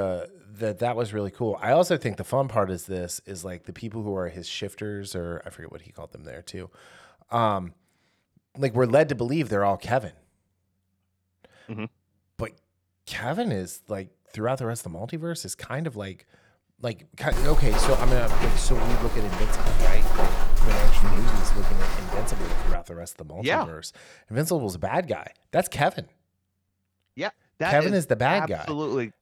that the, that was really cool. I also think the fun part is this, is, like, the people who are his shifters or – I forget what he called them there, too. Um, Like, we're led to believe they're all Kevin. Mm-hmm kevin is like throughout the rest of the multiverse is kind of like like okay so i mean like so we look at invincible right like when angstrom mm-hmm. levy's looking at invincible throughout the rest of the multiverse Invincible yeah. invincible's a bad guy that's kevin yeah that kevin is, is the bad absolutely, guy